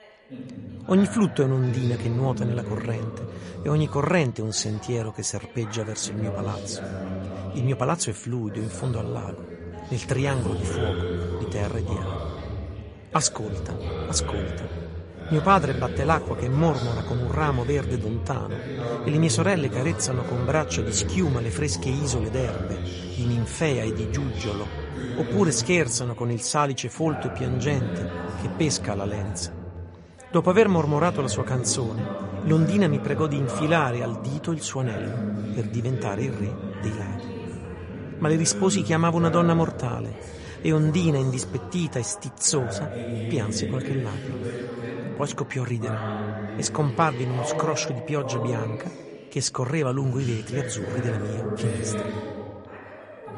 Ogni flutto è un'ondina che nuota nella corrente e ogni corrente è un sentiero che serpeggia verso il mio palazzo. Il mio palazzo è fluido in fondo al lago, nel triangolo di fuoco, di terra e di aria. Ascolta, ascolta. Mio padre batte l'acqua che mormora con un ramo verde d'ontano e le mie sorelle carezzano con braccia di schiuma le fresche isole d'erbe, di ninfea e di giuggiolo, oppure scherzano con il salice folto e piangente che pesca la lenza. Dopo aver mormorato la sua canzone, l'ondina mi pregò di infilare al dito il suo anello per diventare il re dei laghi. Ma le risposi che amava una donna mortale, e ondina, indispettita e stizzosa, pianse qualche lacrima. Poi scoppiò a ridere, e scomparve in uno scroscio di pioggia bianca che scorreva lungo i vetri azzurri della mia finestra.